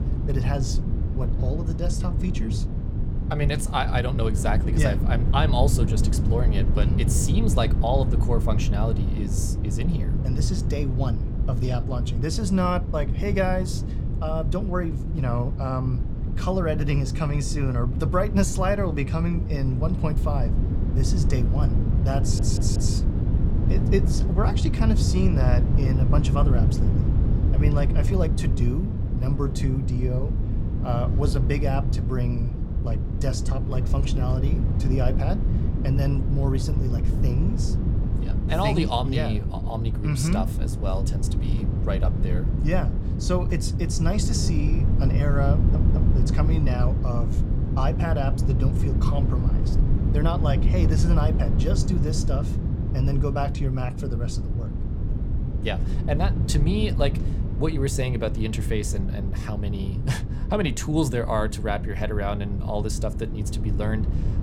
that it has what all of the desktop features i mean it's i, I don't know exactly because yeah. i'm i'm also just exploring it but mm-hmm. it seems like all of the core functionality is is in here and this is day one of the app launching this is not like hey guys uh, don't worry you know um, color editing is coming soon or the brightness slider will be coming in 1.5 this is day one. That's it, it's. We're actually kind of seeing that in a bunch of other apps lately. I mean, like I feel like To Do Number Two Do uh, was a big app to bring like desktop-like functionality to the iPad, and then more recently like Things. Yeah, and Thing, all the Omni yeah. Omni Group mm-hmm. stuff as well tends to be right up there. Yeah. So it's it's nice to see an era that's coming now of iPad apps that don't feel compromised. They're not like, hey, this is an iPad. Just do this stuff, and then go back to your Mac for the rest of the work. Yeah, and that to me, like what you were saying about the interface and and how many how many tools there are to wrap your head around, and all this stuff that needs to be learned.